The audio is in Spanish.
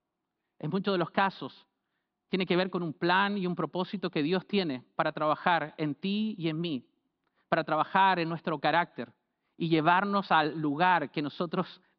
En muchos de los casos tiene que ver con un plan y un propósito que Dios tiene para trabajar en ti y en mí, para trabajar en nuestro carácter y llevarnos al lugar que nosotros